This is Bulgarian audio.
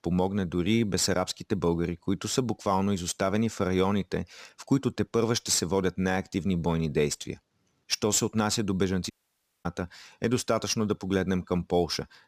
дори и безарабските българи, които са буквално изоставени в районите, в които те първа ще се водят най-активни бойни действия. Що се отнася до бежанците войната, е достатъчно да погледнем към Полша.